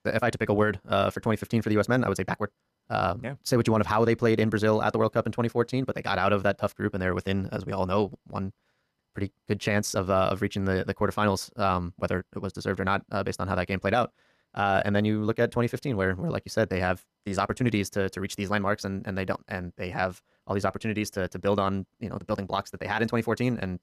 if i had to pick a word uh, for 2015 for the u.s. men, i would say backward. Uh, yeah. say what you want of how they played in brazil at the world cup in 2014, but they got out of that tough group and they're within, as we all know, one pretty good chance of uh, of reaching the, the quarterfinals, um, whether it was deserved or not, uh, based on how that game played out. Uh, and then you look at 2015, where, where like you said, they have these opportunities to, to reach these landmarks, and, and they don't. And they have all these opportunities to, to build on, you know, the building blocks that they had in 2014, and,